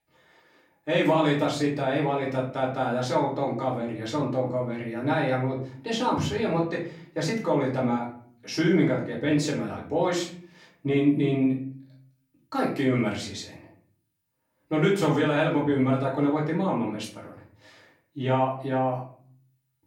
Ei valita sitä, ei valita tätä ja se on ton kaveri ja se on ton kaveri ja näin. Ja Deschamps ilmoitti ja sitten kun oli tämä syy, minkä takia ja pois, niin, niin, kaikki ymmärsi sen. No nyt se on vielä helpompi ymmärtää, kun ne voitti maailmanmestaruuden. Ja, ja